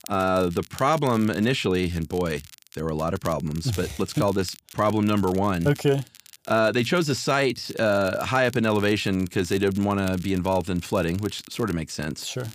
the problem initially, and boy, there were a lot of problems, but let's call this problem number one. Okay. Uh, they chose a site uh, high up in elevation because they didn't want to be involved in flooding, which sort of makes sense. Sure.